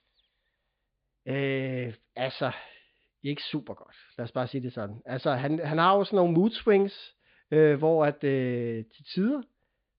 Øh, altså, ikke super godt. Lad os bare sige det sådan. Altså, han, han har jo sådan nogle mood swings, øh, hvor at øh, til tider,